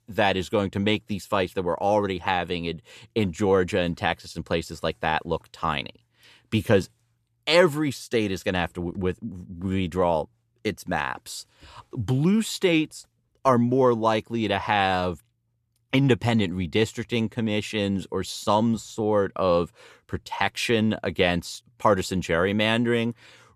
that is going to make these fights that we're already having in in Georgia and Texas and places like that look tiny, because every state is going to have to w- w- redraw its maps. Blue states are more likely to have. Independent redistricting commissions or some sort of protection against partisan gerrymandering.